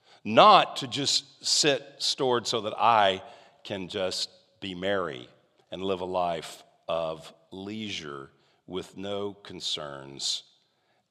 Not to just sit stored so that I can just be merry and live a life of leisure with no concerns